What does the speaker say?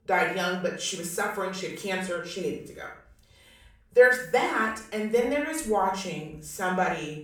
died young, but she was suffering. She had cancer. She needed to go. There's that. And then there is watching somebody